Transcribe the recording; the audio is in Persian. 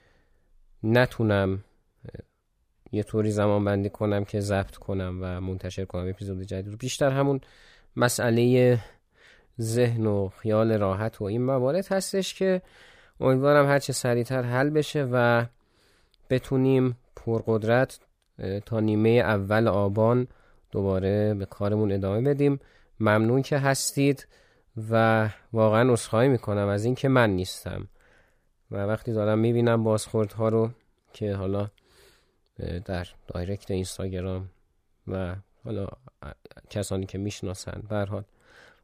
نتونم یه طوری زمان بندی کنم که ضبط کنم و منتشر کنم اپیزود جدید رو بیشتر همون مسئله ذهن و خیال راحت و این موارد هستش که امیدوارم هر چه سریعتر حل بشه و بتونیم پرقدرت تا نیمه اول آبان دوباره به کارمون ادامه بدیم ممنون که هستید و واقعا اصخایی میکنم از اینکه من نیستم و وقتی دارم میبینم بازخورد ها رو که حالا در دایرکت اینستاگرام و حالا کسانی که میشناسن برحال